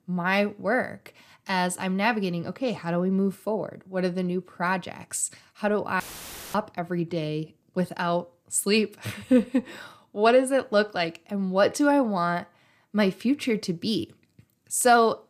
my work as i'm navigating okay how do we move forward what are the new projects how do up every day without sleep what does it look like and what do i want my future to be so